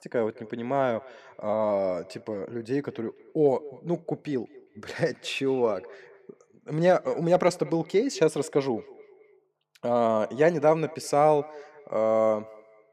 я Вот не понимаю э, типа людей, которые о, ну купил блядь чувак у меня у меня просто был кейс, сейчас расскажу а, я недавно писал